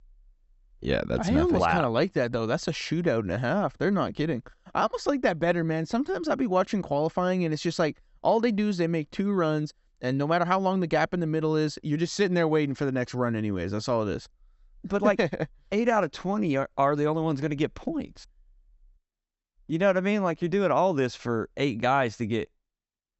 Yeah, that's. I enough almost kind of like that though. That's a shootout and a half. They're not kidding. I almost like that better, man. Sometimes I'll be watching qualifying, and it's just like all they do is they make two runs and no matter how long the gap in the middle is you're just sitting there waiting for the next run anyways that's all it is but like eight out of twenty are, are the only ones going to get points you know what i mean like you're doing all this for eight guys to get